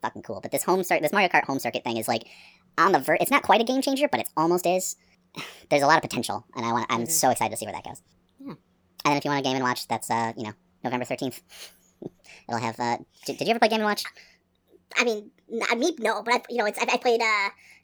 fucking cool. But this home this Mario Kart home circuit thing is like on the vert. It's not quite a game changer, but it's almost is. There's a lot of potential, and I want—I'm mm-hmm. so excited to see where that goes. Yeah, and then if you want a game and watch, that's uh, you know, November thirteenth. It'll have. Uh, did you ever play Game and Watch? I mean, I me mean, no, but I you know, it's I have played uh,